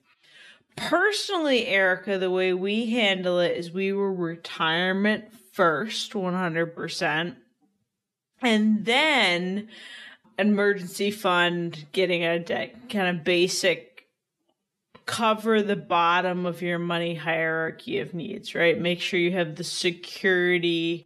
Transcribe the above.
Personally, Erica, the way we handle it is we were retirement first, one hundred percent, and then emergency fund, getting a de- kind of basic cover the bottom of your money hierarchy of needs. Right, make sure you have the security